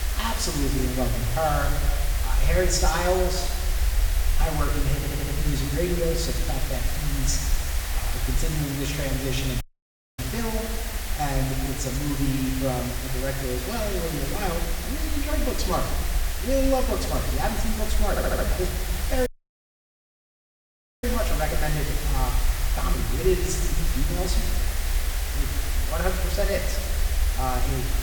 absolutely in love with her. Uh, Harry Styles. I work in hit music radio, so the fact that he's uh, continuing this transition into film and it's a movie from a director as well, Olivia Wilde. I really enjoy Booksmart. Really love Booksmart. If you haven't seen Booksmart, that is very much a recommended uh, comedy. It is the female super bad. It 100% is. Uh, it